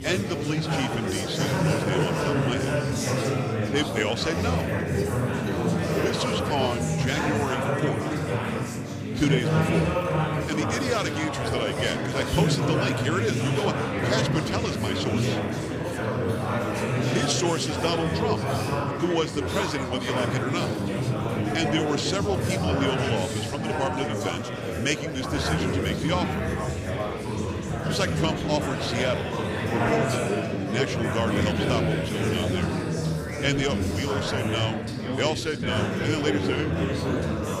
and the police chief in DC, you don't know his name off the top of my head, they, they all said no. This was on January 4th, two days before. And the idiotic answers that I get, because I posted the link, here it is. You go, Cash Patel is my source. His source is Donald Trump, who was the president, whether you like it or not. And there were several people in the Oval Office from the Department of Defense making this decision to make the offer. Just like Trump offered Seattle or Portland National Guard to help stop what was going on there, and the o- Wheeler said no. They all said no, and then later said, hey, "Can we have National Guard?"